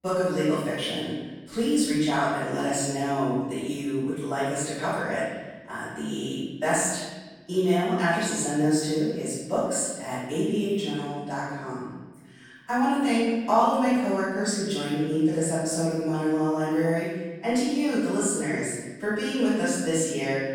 book of legal fiction please reach out and let us know that you would like us to cover it uh, the best email address to send those to is books at abajournal.com i want to thank all of my coworkers who joined me for this episode of the modern law library and to you the listeners for being with us this year